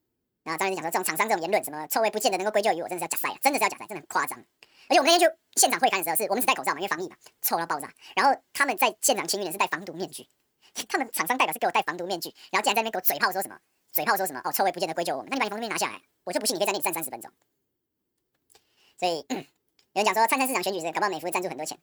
然后张律师讲说，这种厂商这种言论，什么臭味不见得能够归咎于我，真的是要假赛了，真的是要假赛，真的很夸张。而且我们那天去现场会勘的时候是，是我们只戴口罩嘛，因为防疫嘛，臭到爆炸。然后他们在现场清运的人是戴防毒面具，他们厂商代表是给我戴防毒面具，然后竟然在那边给我嘴炮说什么，嘴炮说什么，哦，臭味不见得归咎于我们，那你把你防毒面具拿下来，我就不信你可以在那里站三十分钟。所以、嗯、有人讲说，参选市长选举时，搞不好美服会赞助很多钱